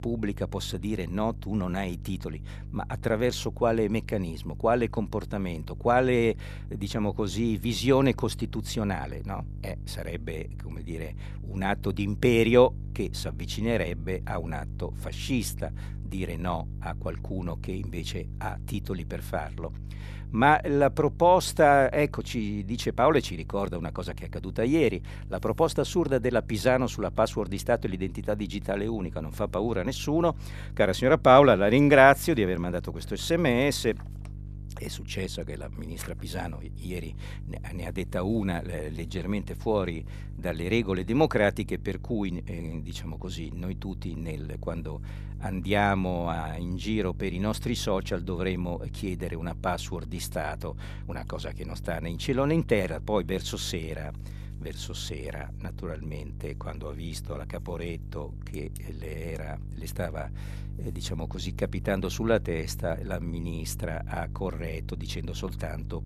possa dire no, tu non hai i titoli, ma attraverso quale meccanismo, quale comportamento, quale diciamo così, visione costituzionale? No? Eh, sarebbe come dire, un atto di imperio. Che si avvicinerebbe a un atto fascista, dire no a qualcuno che invece ha titoli per farlo. Ma la proposta, eccoci, dice Paola, e ci ricorda una cosa che è accaduta ieri: la proposta assurda della Pisano sulla password di Stato e l'identità digitale unica non fa paura a nessuno. Cara signora Paola, la ringrazio di aver mandato questo sms. È successo che la ministra Pisano ieri ne ha detta una leggermente fuori dalle regole democratiche, per cui eh, diciamo così, noi tutti nel, quando andiamo a, in giro per i nostri social dovremmo chiedere una password di Stato, una cosa che non sta né in cielo né in terra. Poi verso sera, verso sera, naturalmente, quando ha visto la Caporetto che le, era, le stava. Diciamo così, capitando sulla testa, la ministra ha corretto dicendo soltanto